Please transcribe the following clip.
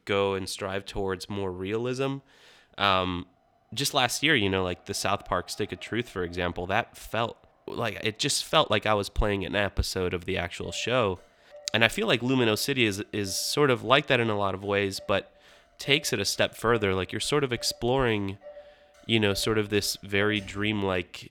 go and strive towards more realism. Um, just last year, you know, like the South Park Stick of Truth, for example, that felt. Like it just felt like I was playing an episode of the actual show. And I feel like Lumino City is, is sort of like that in a lot of ways, but takes it a step further. Like you're sort of exploring, you know, sort of this very dreamlike